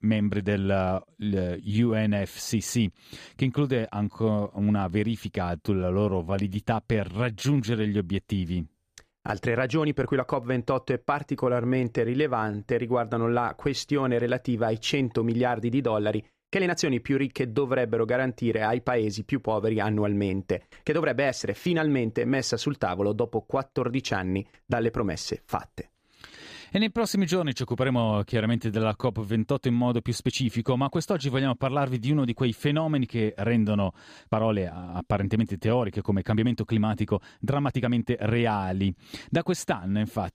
membri. Del UNFCC, che include anche una verifica sulla loro validità per raggiungere gli obiettivi. Altre ragioni per cui la COP28 è particolarmente rilevante riguardano la questione relativa ai 100 miliardi di dollari che le nazioni più ricche dovrebbero garantire ai paesi più poveri annualmente, che dovrebbe essere finalmente messa sul tavolo dopo 14 anni dalle promesse fatte. E nei prossimi giorni ci occuperemo chiaramente della COP28 in modo più specifico, ma quest'oggi vogliamo parlarvi di uno di quei fenomeni che rendono parole apparentemente teoriche come cambiamento climatico drammaticamente reali. Da quest'anno,